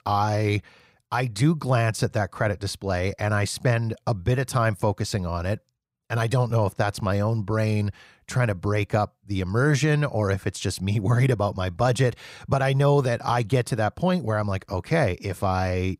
I. I do glance at that credit display and I spend a bit of time focusing on it and I don't know if that's my own brain trying to break up the immersion or if it's just me worried about my budget but I know that I get to that point where I'm like okay if I